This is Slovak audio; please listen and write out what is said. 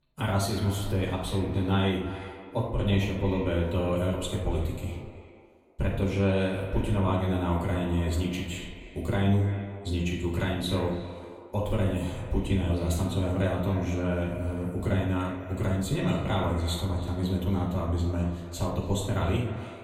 a rasizmus v tej absolútne najodpornejšej podobe do európskej politiky. Pretože Putinová agenda na Ukrajine je zničiť Ukrajinu, zničiť Ukrajincov. Otvorene Putina a jeho zástancovia hovoria o tom, že Ukrajina, Ukrajinci nemajú právo existovať a my sme tu na to, aby sme sa o to postarali.